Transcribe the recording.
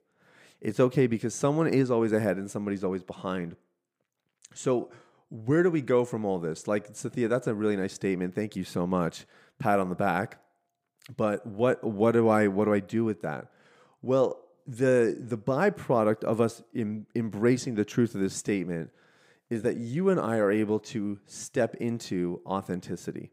it's okay because someone is always ahead and somebody's always behind so where do we go from all this like cynthia that's a really nice statement thank you so much pat on the back but what what do I, what do I do with that? Well, the the byproduct of us Im- embracing the truth of this statement is that you and I are able to step into authenticity.